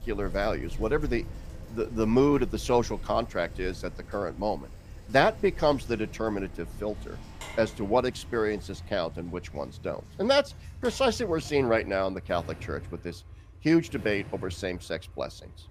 values, whatever the, the, the mood of the social contract is at the current moment, that becomes the determinative filter as to what experiences count and which ones don't. And that's precisely what we're seeing right now in the Catholic Church with this huge debate over same sex blessings.